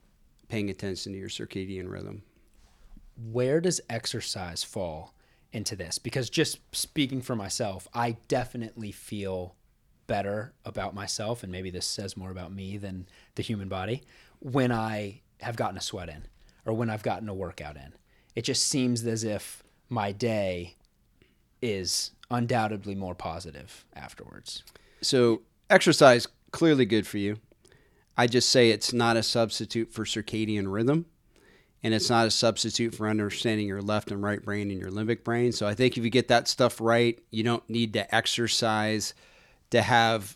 paying attention to your circadian rhythm. Where does exercise fall into this? Because just speaking for myself, I definitely feel better about myself and maybe this says more about me than the human body when i have gotten a sweat in or when i've gotten a workout in it just seems as if my day is undoubtedly more positive afterwards so exercise clearly good for you i just say it's not a substitute for circadian rhythm and it's not a substitute for understanding your left and right brain and your limbic brain so i think if you get that stuff right you don't need to exercise to have